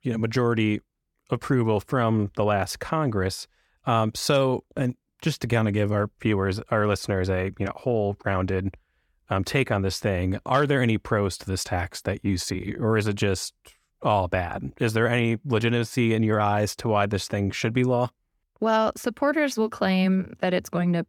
you know majority approval from the last Congress. Um, so and just to kind of give our viewers, our listeners, a you know whole rounded um, take on this thing, are there any pros to this tax that you see, or is it just all bad. Is there any legitimacy in your eyes to why this thing should be law? Well, supporters will claim that it's going to